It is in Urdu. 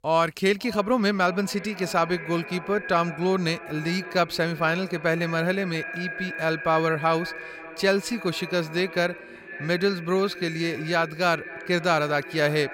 اور کھیل کی خبروں میں میلبن سٹی کے سابق گول کیپر ٹام گلور نے لیگ کپ سیمی فائنل کے پہلے مرحلے میں ای P L power house Chelsea کو شکست دے کر میڈلز بروز کے لیے یادگار کردار ادا کیا ہے